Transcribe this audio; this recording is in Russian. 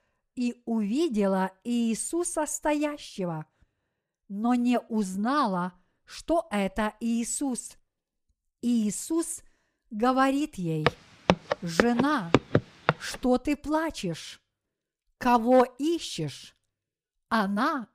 и увидела Иисуса стоящего, но не узнала, что это Иисус. Иисус – Говорит ей, жена, что ты плачешь, кого ищешь. Она,